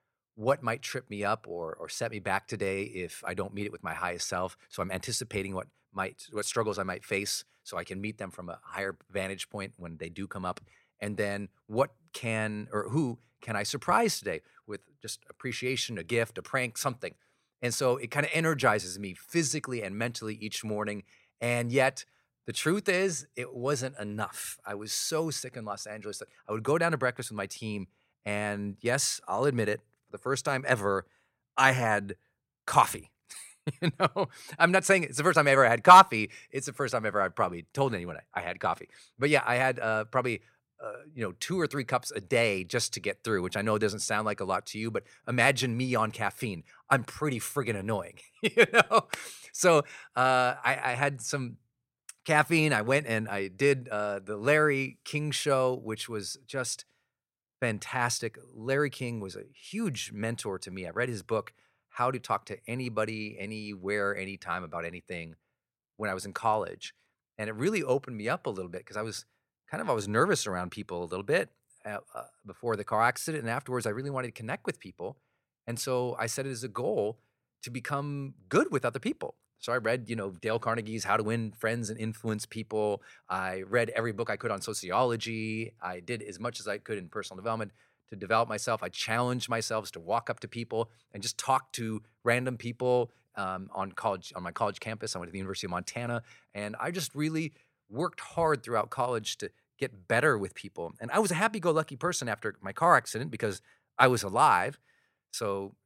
What might trip me up or, or set me back today if I don't meet it with my highest self? So I'm anticipating what might what struggles I might face. So I can meet them from a higher vantage point when they do come up, and then what can or who can I surprise today with just appreciation, a gift, a prank, something, and so it kind of energizes me physically and mentally each morning. And yet the truth is it wasn't enough. I was so sick in Los Angeles that I would go down to breakfast with my team, and yes, I'll admit it, for the first time ever, I had coffee you know i'm not saying it's the first time i ever had coffee it's the first time ever i've probably told anyone i, I had coffee but yeah i had uh, probably uh, you know two or three cups a day just to get through which i know doesn't sound like a lot to you but imagine me on caffeine i'm pretty friggin' annoying you know? so uh, I, I had some caffeine i went and i did uh, the larry king show which was just fantastic larry king was a huge mentor to me i read his book how to talk to anybody anywhere anytime about anything when i was in college and it really opened me up a little bit because i was kind of i was nervous around people a little bit before the car accident and afterwards i really wanted to connect with people and so i set it as a goal to become good with other people so i read you know dale carnegie's how to win friends and influence people i read every book i could on sociology i did as much as i could in personal development to develop myself i challenged myself to walk up to people and just talk to random people um, on college on my college campus i went to the university of montana and i just really worked hard throughout college to get better with people and i was a happy-go-lucky person after my car accident because i was alive so